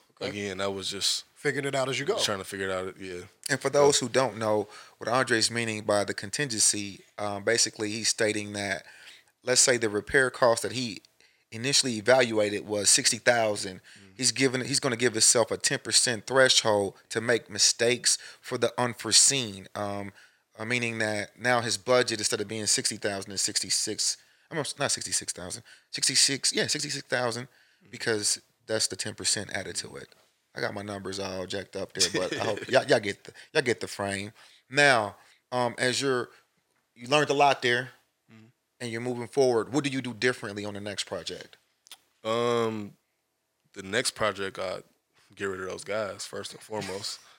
Okay. Again, that was just figuring it out as you go, trying to figure it out. Yeah. And for those uh, who don't know what Andre's meaning by the contingency, um, basically he's stating that let's say the repair cost that he Initially evaluated was sixty thousand. Mm-hmm. He's given. He's going to give himself a ten percent threshold to make mistakes for the unforeseen. um uh, Meaning that now his budget, instead of being sixty thousand, is sixty six. I'm mean, not sixty six thousand. Sixty six. Yeah, sixty six thousand. Because that's the ten percent added to it. I got my numbers all jacked up there, but I hope y'all, y'all get the, y'all get the frame. Now, um as you're, you learned a lot there and you're moving forward what do you do differently on the next project um the next project i get rid of those guys first and foremost